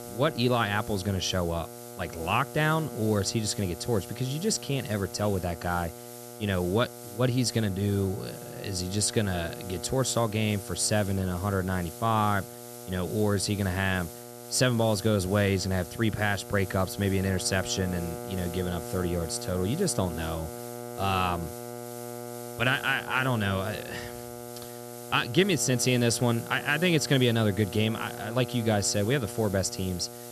what Eli Apple is going to show up. Like lockdown, or is he just going to get torched? Because you just can't ever tell with that guy. You know what what he's going to do? Is he just going to get torched all game for seven and 195? You know, or is he going to have seven balls go his way? He's going to have three pass breakups, maybe an interception, and you know, giving up 30 yards total. You just don't know. Um, but I, I I don't know. I, I give me a sense in this one. I, I think it's going to be another good game. I, I, like you guys said, we have the four best teams.